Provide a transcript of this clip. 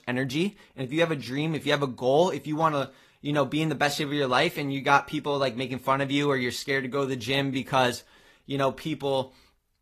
energy and if you have a dream if you have a goal if you want to you know be in the best shape of your life and you got people like making fun of you or you're scared to go to the gym because you know people